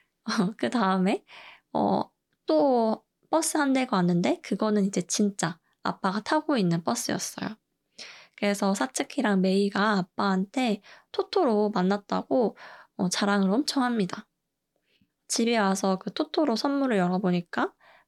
어, 그 다음에 어, 또 버스 한 대가 왔는데 그거는 이제 진짜 아빠가 타고 있는 버스였어요. 그래서 사츠키랑 메이가 아빠한테 토토로 만났다고 어, 자랑을 엄청 합니다. 집에 와서 그 토토로 선물을 열어보니까